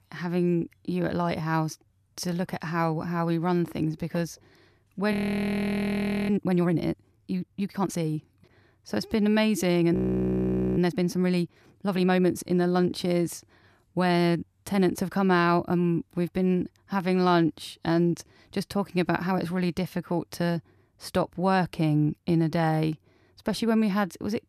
having you at Lighthouse to look at how how we run things because when when you're in it, you you can't see so it's been amazing and there's been some really lovely moments in the lunches where tenants have come out and we've been having lunch and just talking about how it's really difficult to stop working in a day, especially when we had, was it